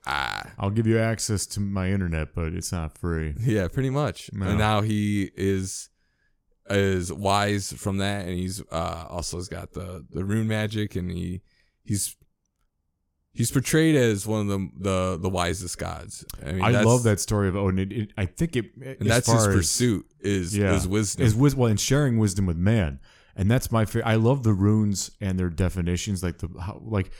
eye. I'll give you access to my internet, but it's not free. Yeah, pretty much. No. And now he is is wise from that, and he's uh also has got the the rune magic, and he he's. He's portrayed as one of the the, the wisest gods. I, mean, I love that story of Odin. It, it, I think it, it and that's his pursuit is his yeah, wisdom, is, well, and sharing wisdom with man. And that's my, favorite. I love the runes and their definitions, like the, how, like